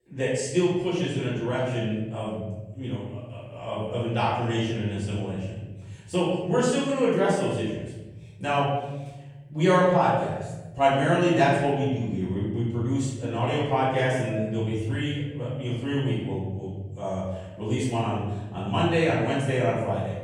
that still pushes in a direction of you know, of, of indoctrination and assimilation. so we 're still going to address those issues now. We are a podcast. Primarily, that's what we do here. We, we produce an audio podcast, and there'll be three, you know, three a week. We'll, we'll uh, release one on on Monday, on Wednesday, and on Friday,